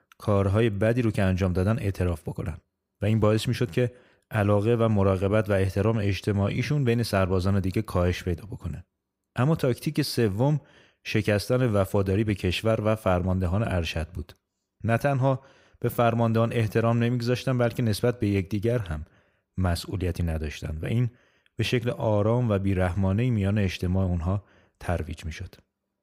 کارهای بدی رو که انجام دادن اعتراف بکنن و این باعث می شد که علاقه و مراقبت و احترام اجتماعیشون بین سربازان رو دیگه کاهش پیدا بکنه. اما تاکتیک سوم شکستن وفاداری به کشور و فرماندهان ارشد بود نه تنها به فرماندهان احترام نمیگذاشتند بلکه نسبت به یکدیگر هم مسئولیتی نداشتند و این به شکل آرام و بیرحمانه میان اجتماع اونها ترویج میشد